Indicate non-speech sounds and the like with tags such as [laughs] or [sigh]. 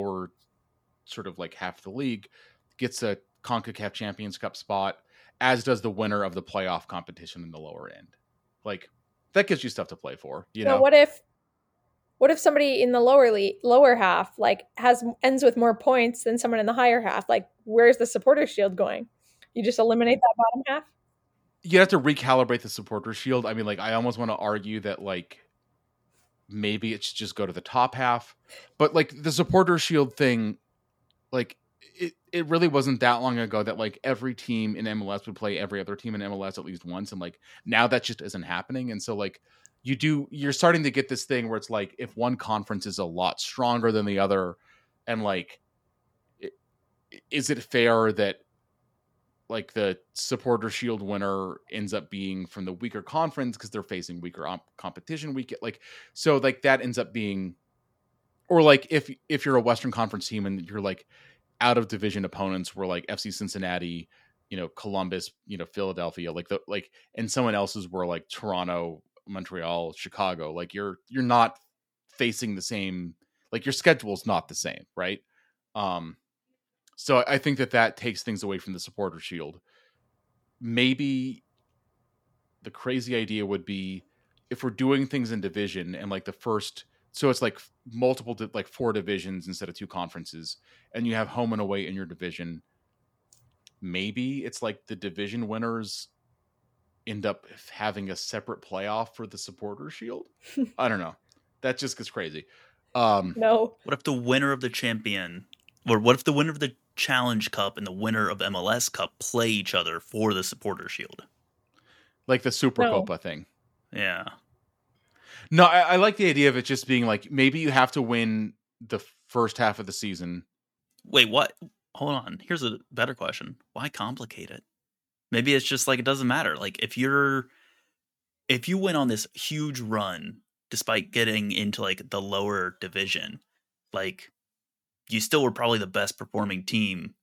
sort of like half the league, gets a CONCACAF Champions Cup spot, as does the winner of the playoff competition in the lower end. Like that gives you stuff to play for. You now know what if, what if somebody in the lower league, lower half, like has ends with more points than someone in the higher half, like where is the supporter shield going? You just eliminate that bottom half you have to recalibrate the supporter shield. I mean, like, I almost want to argue that like, maybe it's just go to the top half, but like the supporter shield thing, like it, it really wasn't that long ago that like every team in MLS would play every other team in MLS at least once. And like, now that just isn't happening. And so like you do, you're starting to get this thing where it's like, if one conference is a lot stronger than the other and like, it, is it fair that, like the supporter shield winner ends up being from the weaker conference because they're facing weaker competition weak like so like that ends up being or like if if you're a western conference team and you're like out of division opponents were like fc cincinnati you know columbus you know philadelphia like the like and someone else's were like toronto montreal chicago like you're you're not facing the same like your schedule's not the same right um so I think that that takes things away from the supporter shield. Maybe the crazy idea would be if we're doing things in division and like the first so it's like multiple di- like four divisions instead of two conferences and you have home and away in your division. Maybe it's like the division winners end up having a separate playoff for the supporter shield. [laughs] I don't know. That just gets crazy. Um No. What if the winner of the champion or what if the winner of the Challenge Cup and the winner of MLS Cup play each other for the supporter shield. Like the Super no. Copa thing. Yeah. No, I, I like the idea of it just being like, maybe you have to win the first half of the season. Wait, what? Hold on. Here's a better question. Why complicate it? Maybe it's just like, it doesn't matter. Like, if you're, if you went on this huge run despite getting into like the lower division, like, You still were probably the best performing team